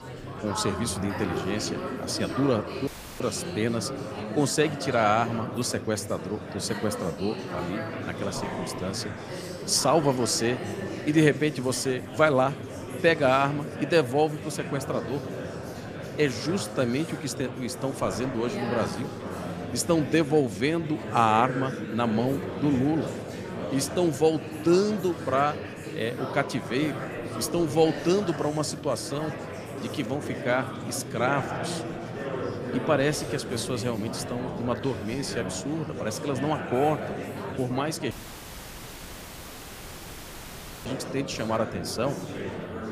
com um serviço de inteligência, assim a dura, duras penas consegue tirar a arma do sequestrador, do sequestrador ali naquela circunstância, salva você e de repente você vai lá, pega a arma e devolve para o sequestrador. É justamente o que estão fazendo hoje no Brasil. Estão devolvendo a arma na mão do Lula. Estão voltando para é, o cativeiro. Estão voltando para uma situação de que vão ficar escravos. E parece que as pessoas realmente estão numa dormência absurda. Parece que elas não acordam. Por mais que a gente tente chamar atenção,